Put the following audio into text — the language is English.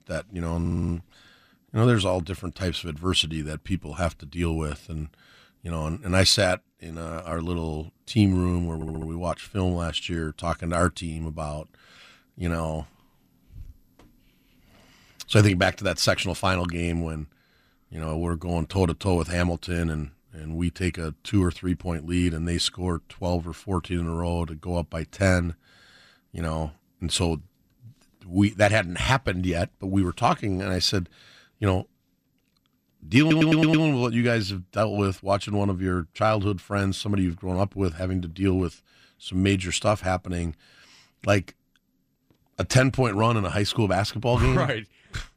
that you know I'm, you know there's all different types of adversity that people have to deal with and you know and, and i sat in a, our little team room where we watched film last year talking to our team about you know so i think back to that sectional final game when you know we're going toe to toe with hamilton and and we take a two or three point lead, and they score twelve or fourteen in a row to go up by ten. You know, and so we that hadn't happened yet, but we were talking, and I said, you know, dealing with what you guys have dealt with, watching one of your childhood friends, somebody you've grown up with, having to deal with some major stuff happening, like a ten point run in a high school basketball game, right.